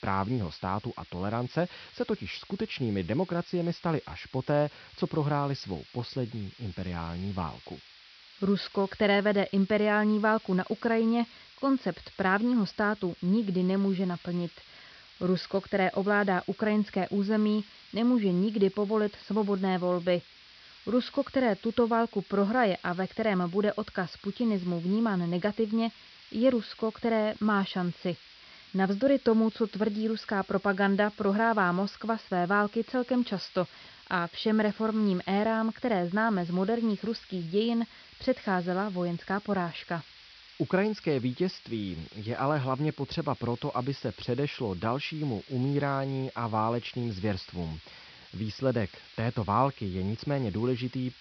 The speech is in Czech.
právního státu a tolerance, se totiž skutečnými demokraciemi staly až poté, co prohráli svou poslední imperiální válku. Rusko, které vede imperiální válku na Ukrajině, koncept právního státu nikdy nemůže naplnit. Rusko, které ovládá ukrajinské území, nemůže nikdy povolit svobodné volby. Rusko, které tuto válku prohraje a ve kterém bude odkaz Putinismu vnímán negativně, je Rusko, které má šanci. Navzdory tomu, co tvrdí ruská propaganda, prohrává Moskva své války celkem často a všem reformním éram, které známe z moderních ruských dějin, předcházela vojenská porážka. Ukrajinské vítězství je ale hlavně potřeba proto, aby se předešlo dalšímu umírání a válečným zvěrstvům. Výsledek této války je nicméně důležitý